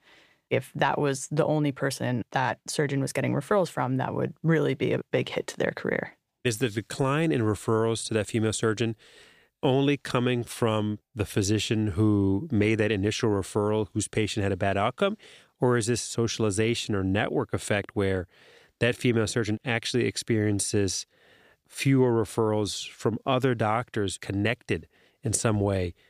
if that was the only person that surgeon was getting referrals from, that would really be a big hit to their career. Is the decline in referrals to that female surgeon? Only coming from the physician who made that initial referral whose patient had a bad outcome? Or is this socialization or network effect where that female surgeon actually experiences fewer referrals from other doctors connected in some way